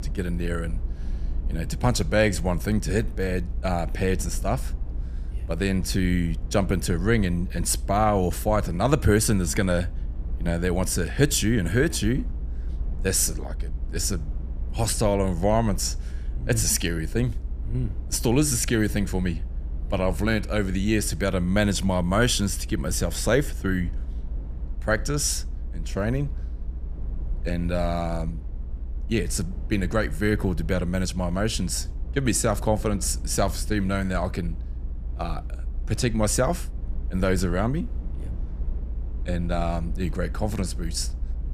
to get in there and you know to punch a bag is one thing to hit bad uh, pads and stuff yeah. but then to jump into a ring and, and spar or fight another person that's gonna you know that wants to hit you and hurt you. That's like a this is hostile environment. Mm-hmm. It's a scary thing. Mm-hmm. It still is a scary thing for me. But yeah. I've learned over the years to be able to manage my emotions to get myself safe through practice and training. And um, yeah, it's a, been a great vehicle to be able to manage my emotions. Give me self confidence, self esteem, knowing that I can uh, protect myself and those around me. Yeah, And um, a yeah, great confidence boost.